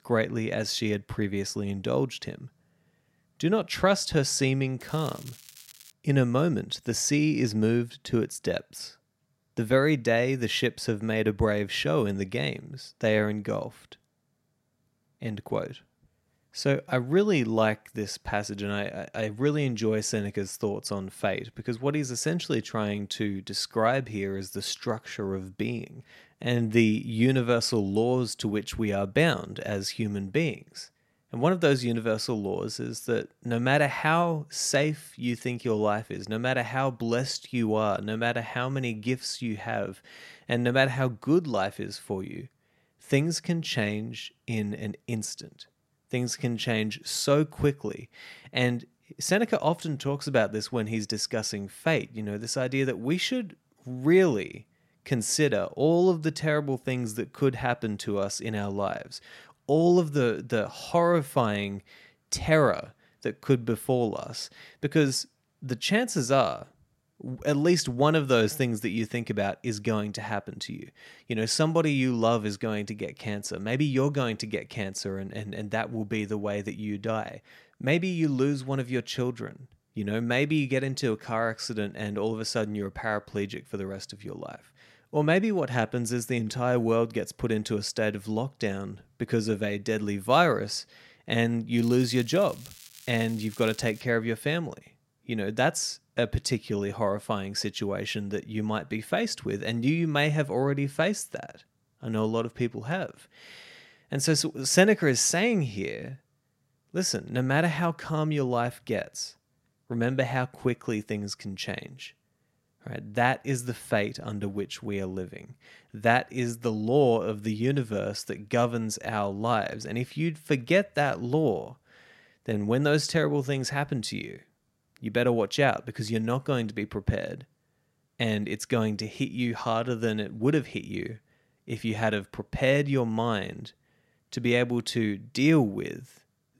greatly as she had previously indulged him do not trust her seeming calm. In a moment, the sea is moved to its depths. The very day the ships have made a brave show in the games, they are engulfed. End quote. So I really like this passage, and I, I really enjoy Seneca's thoughts on fate, because what he's essentially trying to describe here is the structure of being and the universal laws to which we are bound as human beings and one of those universal laws is that no matter how safe you think your life is no matter how blessed you are no matter how many gifts you have and no matter how good life is for you things can change in an instant things can change so quickly and seneca often talks about this when he's discussing fate you know this idea that we should really consider all of the terrible things that could happen to us in our lives all of the, the horrifying terror that could befall us. Because the chances are, at least one of those things that you think about is going to happen to you. You know, somebody you love is going to get cancer. Maybe you're going to get cancer, and, and, and that will be the way that you die. Maybe you lose one of your children. You know, maybe you get into a car accident, and all of a sudden, you're a paraplegic for the rest of your life. Or maybe what happens is the entire world gets put into a state of lockdown because of a deadly virus, and you lose your job and you've got to take care of your family. You know, that's a particularly horrifying situation that you might be faced with, and you may have already faced that. I know a lot of people have. And so, so Seneca is saying here listen, no matter how calm your life gets, remember how quickly things can change. Right. That is the fate under which we are living. That is the law of the universe that governs our lives. And if you'd forget that law, then when those terrible things happen to you, you better watch out because you're not going to be prepared and it's going to hit you harder than it would have hit you if you had have prepared your mind to be able to deal with